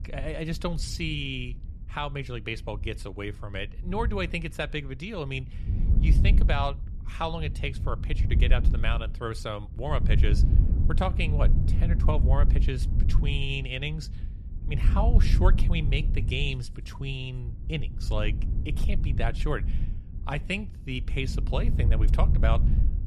I, I just don't see how Major League Baseball gets away from it. Nor do I think it's that big of a deal. I mean, you think about how long it takes for a pitcher to get out to the mound and throw some warm-up pitches. We're talking what, 10 or 12 warm-up pitches between innings? I mean, how short can we make the games between innings? Like it can't be that short. I think the pace of play thing that we've talked about